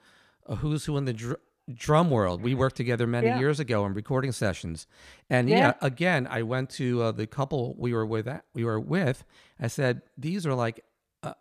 Who's who in the drum world? We worked together many yeah. years ago in recording sessions, and yeah, yeah again, I went to uh, the couple we were with. That we were with, I said, These are like